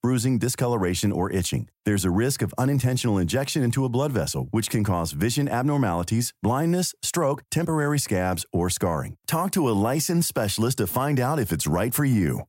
bruising, discoloration or itching. There's a risk of unintentional injection into a blood vessel, which can cause vision abnormalities, blindness, stroke, temporary scabs, or scarring. Talk to a licensed specialist to find out if it's right for you.